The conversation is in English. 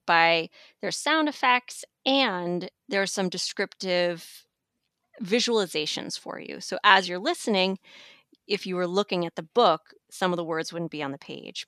by their sound effects and there are some descriptive visualizations for you. So, as you're listening, if you were looking at the book, some of the words wouldn't be on the page,